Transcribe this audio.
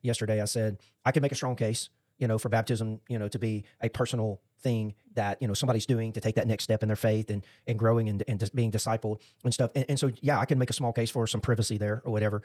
yesterday i said i could make a strong case You know, for baptism, you know, to be a personal thing that you know somebody's doing to take that next step in their faith and and growing and and being discipled and stuff. And and so, yeah, I can make a small case for some privacy there or whatever.